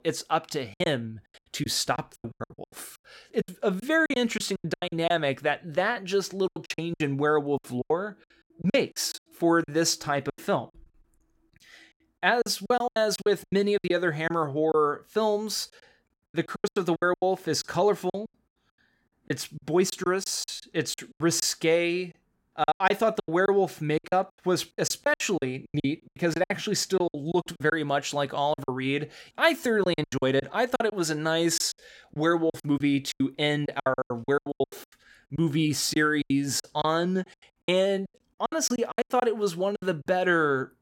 it's up to him to stop the werewolf. It's a very interesting dynamic that that just little change in werewolf lore makes for this type of film. As well as with many of the other hammer horror films. The Curse of the Werewolf is colorful. It's boisterous. It's risque. Uh, I thought the werewolf makeup was especially neat because it actually still looked very much like Oliver Reed. I thoroughly enjoyed it. I thought it was a nice werewolf movie to end our werewolf movie series on. And honestly, I thought it was one of the better